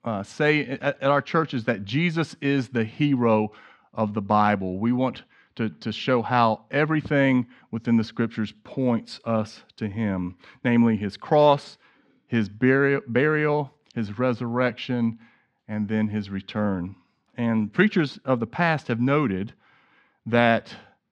say at, at our church is that Jesus is the hero of the bible we want to, to show how everything within the scriptures points us to him namely his cross his burial, burial his resurrection and then his return and preachers of the past have noted that